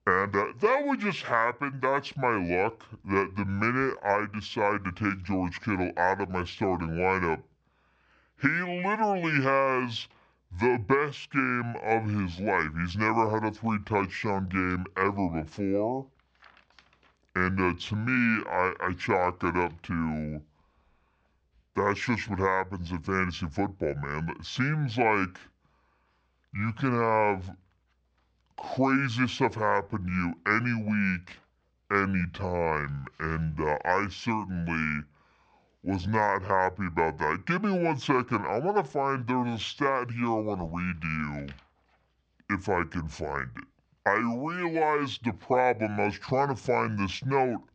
And uh, that would just happen. That's my luck that the minute I decide to take George Kittle out of my starting lineup, he literally has the best game of his life. He's never had a three touchdown game ever before. And uh, to me, I-, I chalk it up to that's just what happens in fantasy football, man. It seems like you can have crazy stuff happen to you any week, any time. And uh, I certainly was not happy about that. Give me one second. I want to find, there's a stat here I want to read to you if I can find it i realized the problem i was trying to find this note